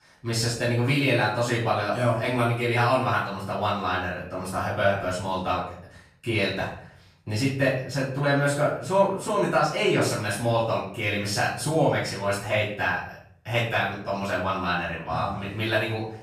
missä sitten niin viljellään tosi paljon, englanninkielihan on vähän tuommoista one-liner, tuommoista höpö, höpö small talk-kieltä, niin sitten se tulee myös Suomi taas ei ole semmoinen small talk-kieli, missä suomeksi voisit heittää, heittää jonkun tommosen one-linerin, vaan no. millä niin